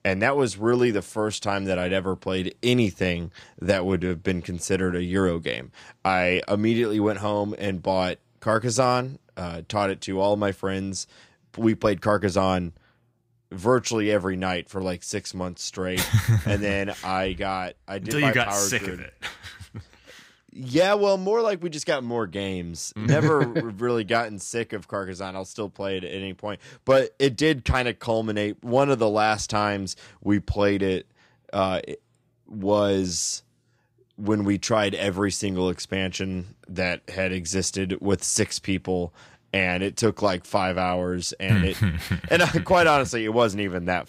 and that was really the first time that i'd ever played anything that would have been considered a euro game i immediately went home and bought carcassonne uh, taught it to all of my friends we played carcassonne Virtually every night for like six months straight, and then I got—I did. My you got sick grid. of it? yeah. Well, more like we just got more games. Never really gotten sick of Carcassonne. I'll still play it at any point, but it did kind of culminate. One of the last times we played it uh, was when we tried every single expansion that had existed with six people and it took like five hours and it and uh, quite honestly it wasn't even that